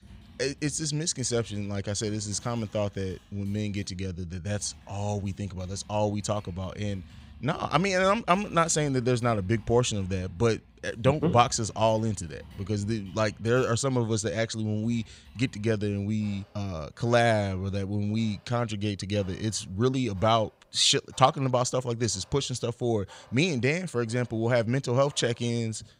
it's this misconception, like I said, it's this is common thought that when men get together, that that's all we think about, that's all we talk about. And no, nah, I mean, and I'm, I'm not saying that there's not a big portion of that, but don't box us all into that because they, like there are some of us that actually, when we get together and we uh, collab or that when we conjugate together, it's really about shit, talking about stuff like this, is pushing stuff forward. Me and Dan, for example, will have mental health check ins